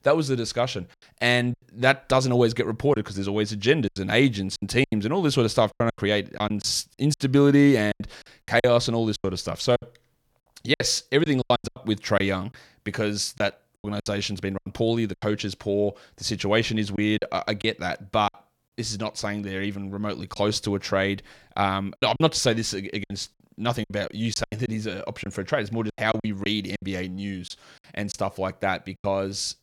That was the discussion, and that doesn't always get reported because there's always agendas and agents and teams and all this sort of stuff trying to create instability and chaos and all this sort of stuff. So, yes, everything lines up with Trey Young because that organization's been run poorly, the coach is poor, the situation is weird. I get that, but this is not saying they're even remotely close to a trade. Um, I'm not to say this against. Nothing about you saying that he's an option for a trade. It's more just how we read NBA news and stuff like that because